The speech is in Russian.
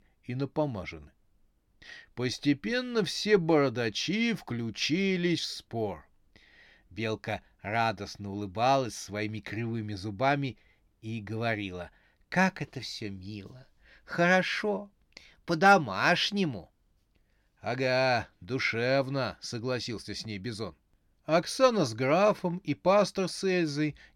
и напомажены. Постепенно все бородачи включились в спор. Белка радостно улыбалась своими кривыми зубами и говорила, «Как это все мило! Хорошо! По-домашнему!» «Ага, душевно!» — согласился с ней Бизон. Оксана с графом и пастор с Эльзой